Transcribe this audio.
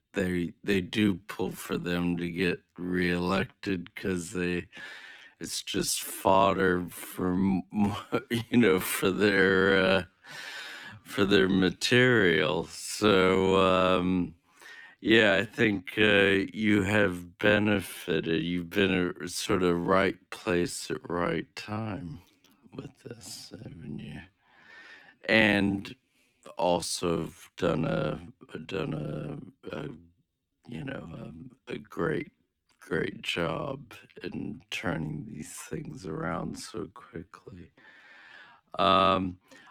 they, they do pull for them to get reelected because they, it's just fodder for, you know, for their, uh, for their material. so, um, yeah, i think, uh, you have benefited, you've been a sort of right place at right time with this, haven't you? and also, have done a, done a, a you know, a, a great, great job in turning these things around so quickly. Um,